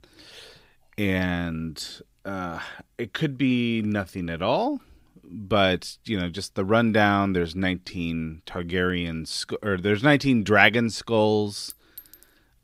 And uh, it could be nothing at all, but you know, just the rundown. There's nineteen Targaryen sc- or there's nineteen dragon skulls